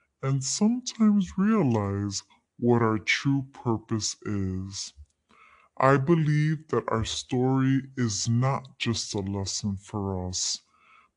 and sometimes realize what our true purpose is. I believe that our story is not just a lesson for us,